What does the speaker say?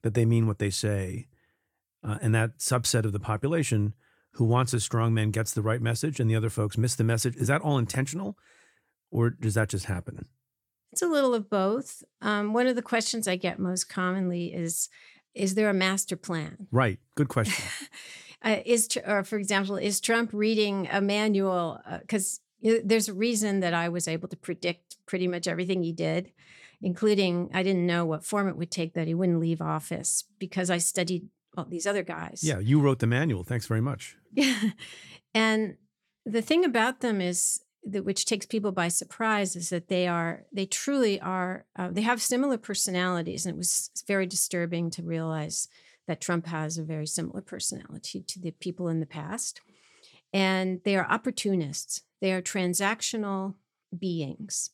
that they mean what they say, uh, and that subset of the population who wants a strongman gets the right message, and the other folks miss the message. Is that all intentional, or does that just happen? It's a little of both. Um, one of the questions I get most commonly is: Is there a master plan? Right. Good question. uh, is or for example, is Trump reading a manual? Because. Uh, there's a reason that I was able to predict pretty much everything he did, including I didn't know what form it would take that he wouldn't leave office because I studied all these other guys. Yeah, you wrote the manual. Thanks very much. Yeah. And the thing about them is that which takes people by surprise is that they are, they truly are, uh, they have similar personalities. And it was very disturbing to realize that Trump has a very similar personality to the people in the past and they are opportunists they are transactional beings